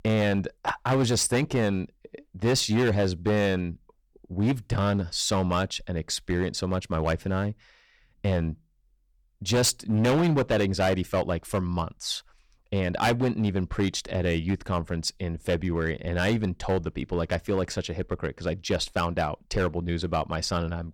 and I-, I was just thinking this year has been we've done so much and experienced so much my wife and i and just knowing what that anxiety felt like for months and I went and even preached at a youth conference in February. And I even told the people, like, I feel like such a hypocrite because I just found out terrible news about my son and I'm